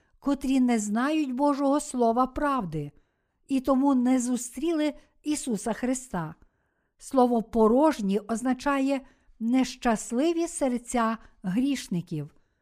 котрі не знають Божого слова правди, і тому не зустріли Ісуса Христа. Слово «порожні» означає нещасливі серця грішників.